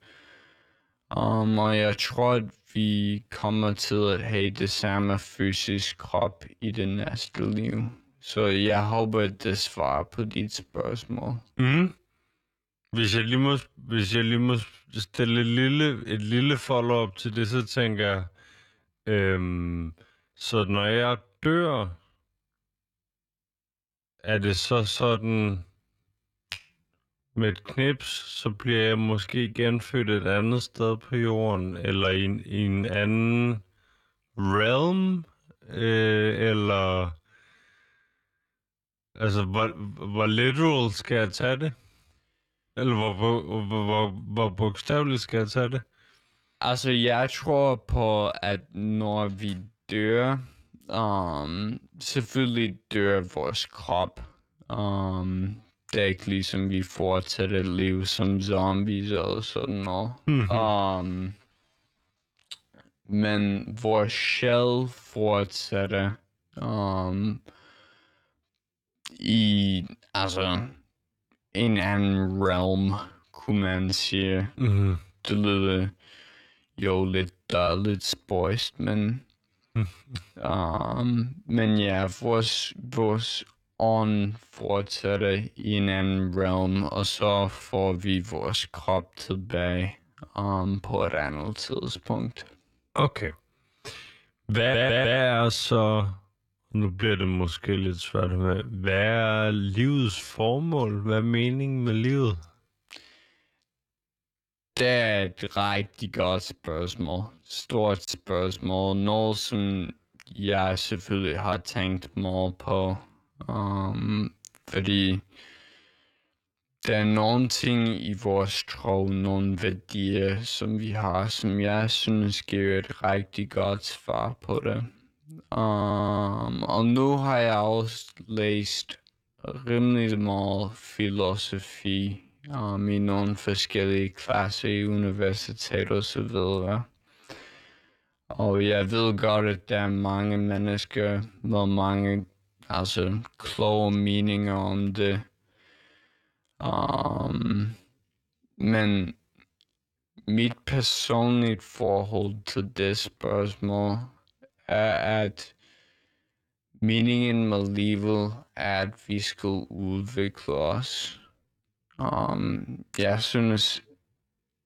Um, og jeg tror, at vi kommer til at have det samme fysisk krop i den næste liv. Så jeg håber, at det svarer på dit spørgsmål. Mm. Hvis jeg lige må stille et lille, et lille follow-up til det, så tænker jeg, øhm, så når jeg dør, er det så sådan med et knips, så bliver jeg måske genfødt et andet sted på jorden, eller i, i en anden realm? Øh, eller altså, hvor, hvor literal skal jeg tage det? Eller hvor bogstaveligt skal jeg tage det? Altså, jeg tror på, at når vi dør, selvfølgelig dør vores krop. Det er ikke ligesom, vi fortsætter at leve som zombies og sådan noget. Men vores sjæl fortsætter i altså en anden realm, kunne man sige. Det lyder jo lidt død, lidt spøjst, men ja, vores ånd fortsætter i en anden realm, og så får vi vores krop tilbage på et andet tidspunkt. Okay. Hvad er så nu bliver det måske lidt svært med Hvad er livets formål? Hvad er meningen med livet? Det er et rigtig godt spørgsmål. Stort spørgsmål. Noget, som jeg selvfølgelig har tænkt meget på. Um, fordi der er nogle ting i vores tro, nogle værdier, som vi har, som jeg synes giver et rigtig godt svar på det. Um, og nu har jeg også læst rimelig meget filosofi um, i nogle forskellige klasser i universitetet osv. Og, og jeg ved godt, at der er mange mennesker hvor mange altså, kloge meninger om det. Um, men mit personlige forhold til det spørgsmål er, at meningen med livet er, at vi skal udvikle os. Um, jeg ja, synes,